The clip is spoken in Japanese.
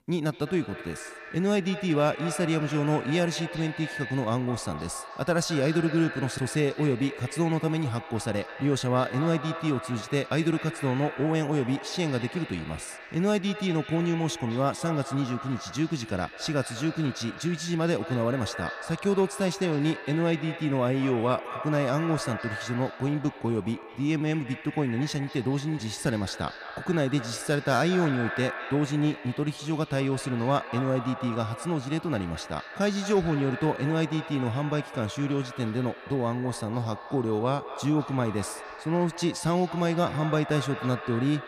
になったということです NIDT はイーサリアム上の ERC20 企画の暗号資産です。新しいアイドルグループの蘇生及び活動のために発行され、利用者は NIDT を通じてアイドル活動の応援及び支援ができるといいます。NIDT の購入申し込みは3月29日19時から4月19日11時まで行われました。先ほどお伝えしたように NIDT の IEO は国内暗号資産取引所のコインブック及び DMM ビットコインの2社にて同時に実施されました。国内で実施された IO において同時にニトリ所が対応するのは NIDT が初の事例となりました。開示情報によると NIDT の販売期間終了時点での同暗号資産の発行量は10億枚です。そのうち3億枚が販売対象となっており